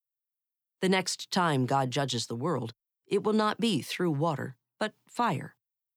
The next time God judges the world, it will not be through water. But fire.